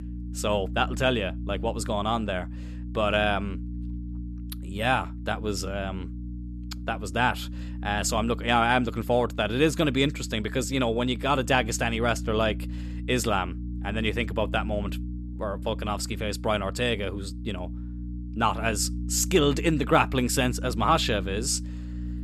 so that'll tell you like what was going on there but um, yeah that was um, that was that uh, so i'm looking yeah, i am looking forward to that it is going to be interesting because you know when you got a dagestani wrestler like islam and then you think about that moment or Volkanovski faced Brian Ortega, who's, you know, not as skilled in the grappling sense as Mahashev is.